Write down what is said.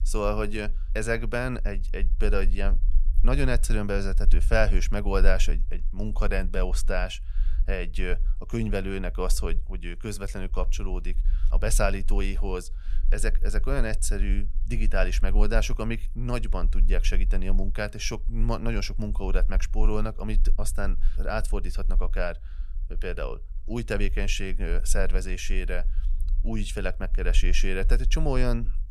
Szóval, hogy ezekben egy, egy például egy ilyen nagyon egyszerűen bevezethető felhős megoldás, egy, egy munkarendbeosztás, egy a könyvelőnek az, hogy ő közvetlenül kapcsolódik a beszállítóihoz. Ezek, ezek olyan egyszerű digitális megoldások, amik nagyban tudják segíteni a munkát, és sok ma, nagyon sok munkaórát megspórolnak, amit aztán átfordíthatnak akár például új tevékenység szervezésére. Új felek megkeresésére. Tehát egy csomó olyan